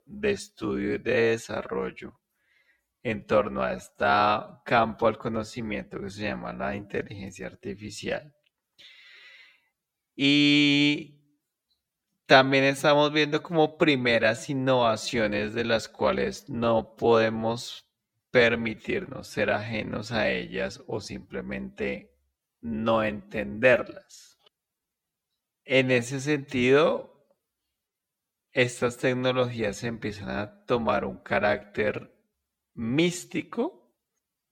de estudio y de desarrollo en torno a este campo del conocimiento que se llama la inteligencia artificial. Y también estamos viendo como primeras innovaciones de las cuales no podemos permitirnos ser ajenos a ellas o simplemente no entenderlas. En ese sentido, estas tecnologías empiezan a tomar un carácter místico.